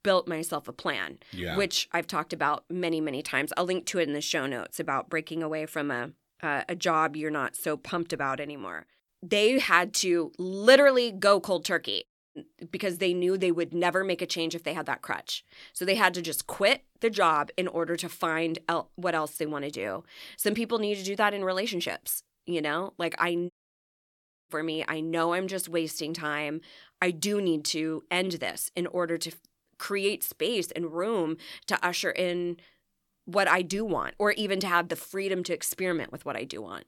built myself a plan, yeah. which I've talked about many, many times. I'll link to it in the show notes about breaking away from a, uh, a job you're not so pumped about anymore they had to literally go cold turkey because they knew they would never make a change if they had that crutch so they had to just quit the job in order to find el- what else they want to do some people need to do that in relationships you know like i know for me i know i'm just wasting time i do need to end this in order to f- create space and room to usher in what i do want or even to have the freedom to experiment with what i do